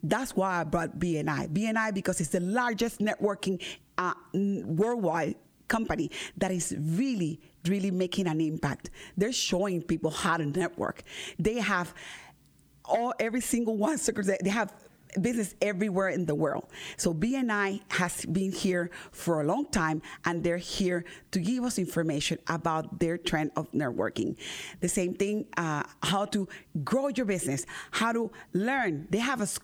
why I brought BNI. BNI because it's the largest networking uh, worldwide company that is really really making an impact they're showing people how to network they have all every single one that they have business everywhere in the world so BNI has been here for a long time and they're here to give us information about their trend of networking the same thing uh, how to grow your business how to learn they have a